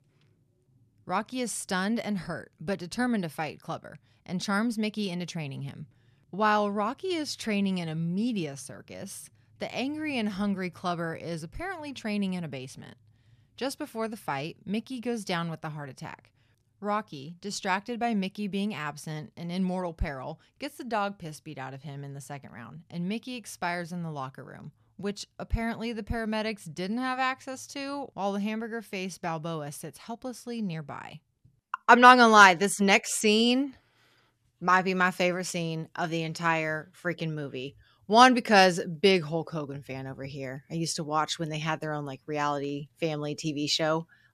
Rocky is stunned and hurt but determined to fight Clubber and charms Mickey into training him while Rocky is training in a media circus the angry and hungry clubber is apparently training in a basement just before the fight mickey goes down with a heart attack rocky distracted by mickey being absent and in mortal peril gets the dog piss beat out of him in the second round and mickey expires in the locker room which apparently the paramedics didn't have access to while the hamburger faced balboa sits helplessly nearby i'm not going to lie this next scene might be my favorite scene of the entire freaking movie one because big hulk hogan fan over here i used to watch when they had their own like reality family tv show